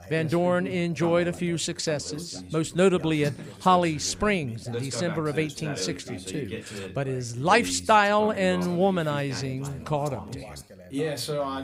Van Dorn enjoyed a few successes, most notably at Holly Springs in December of 1862, but his lifestyle and womanizing caught up to him.